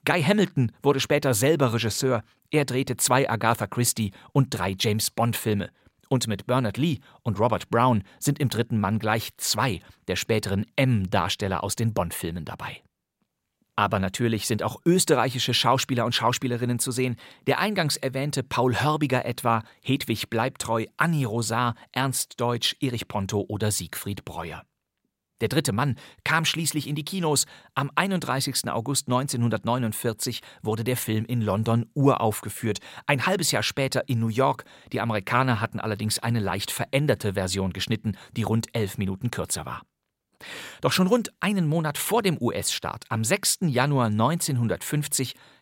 Guy Hamilton wurde später selber Regisseur, er drehte zwei Agatha Christie und drei James Bond-Filme. Und mit Bernard Lee und Robert Brown sind im dritten Mann gleich zwei der späteren M-Darsteller aus den Bond-Filmen dabei. Aber natürlich sind auch österreichische Schauspieler und Schauspielerinnen zu sehen, der eingangs erwähnte Paul Hörbiger etwa, Hedwig Bleibtreu, Annie Rosar, Ernst Deutsch, Erich Ponto oder Siegfried Breuer. Der dritte Mann kam schließlich in die Kinos. Am 31. August 1949 wurde der Film in London uraufgeführt. Ein halbes Jahr später in New York. Die Amerikaner hatten allerdings eine leicht veränderte Version geschnitten, die rund elf Minuten kürzer war. Doch schon rund einen Monat vor dem US-Start, am 6. Januar 1950